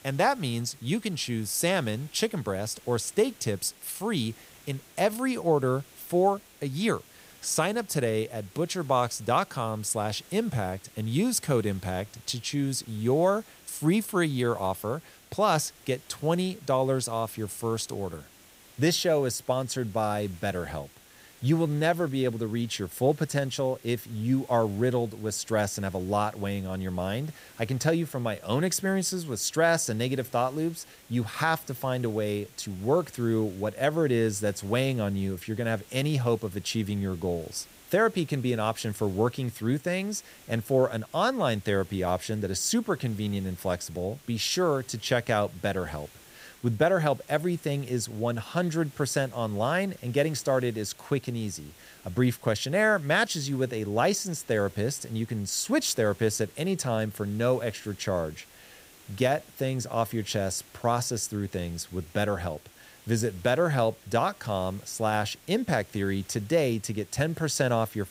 and that means you can choose salmon chicken breast or steak tips free in every order for a year sign up today at butcherbox.com slash impact and use code impact to choose your free for a year offer plus get $20 off your first order this show is sponsored by BetterHelp. You will never be able to reach your full potential if you are riddled with stress and have a lot weighing on your mind. I can tell you from my own experiences with stress and negative thought loops, you have to find a way to work through whatever it is that's weighing on you if you're gonna have any hope of achieving your goals. Therapy can be an option for working through things, and for an online therapy option that is super convenient and flexible, be sure to check out BetterHelp. With BetterHelp, everything is 100% online, and getting started is quick and easy. A brief questionnaire matches you with a licensed therapist, and you can switch therapists at any time for no extra charge get things off your chest process through things with better help visit betterhelp.com slash impacttheory today to get 10% off your